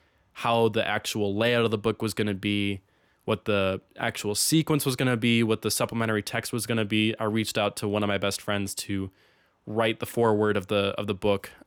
how the actual layout of the book was going to be, what the actual sequence was going to be, what the supplementary text was going to be. I reached out to one of my best friends to write the foreword of the, of the book,